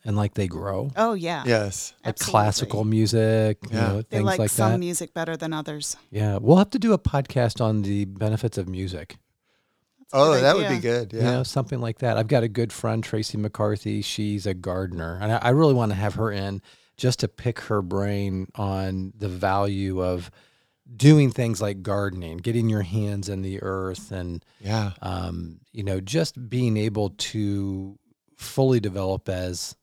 and like they grow? Oh yeah, yes, like classical music, yeah. you know, they things like, like, like that. Some music better than others. Yeah, we'll have to do a podcast on the benefits of music. That's oh, that idea. would be good. Yeah, you know, something like that. I've got a good friend, Tracy McCarthy. She's a gardener, and I really want to have her in just to pick her brain on the value of doing things like gardening getting your hands in the earth and yeah um, you know just being able to fully develop as